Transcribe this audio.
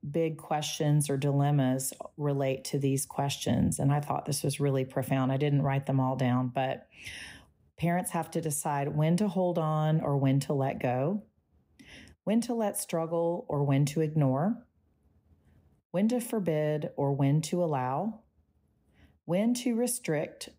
Big questions or dilemmas relate to these questions. And I thought this was really profound. I didn't write them all down, but parents have to decide when to hold on or when to let go, when to let struggle or when to ignore, when to forbid or when to allow, when to restrict